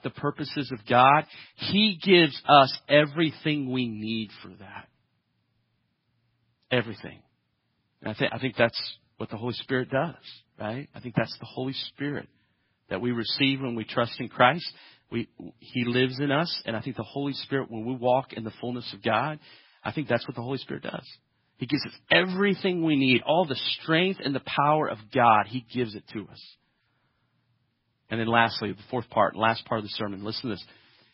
the purposes of God, He gives us everything we need for that. Everything. And I, th- I think that's what the Holy Spirit does. Right? I think that's the Holy Spirit that we receive when we trust in Christ. We, he lives in us, and I think the Holy Spirit, when we walk in the fullness of God, I think that's what the Holy Spirit does. He gives us everything we need, all the strength and the power of God. He gives it to us. And then lastly, the fourth part and last part of the sermon, listen to this.